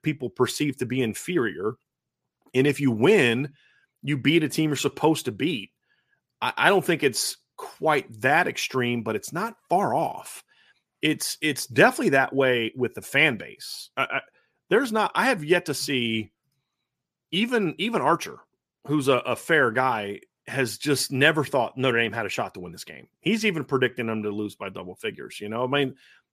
people perceive to be inferior. And if you win, you beat a team you're supposed to beat. I, I don't think it's quite that extreme, but it's not far off. It's it's definitely that way with the fan base. I, I, there's not. I have yet to see even even Archer, who's a, a fair guy, has just never thought Notre Dame had a shot to win this game. He's even predicting them to lose by double figures. You know, I mean,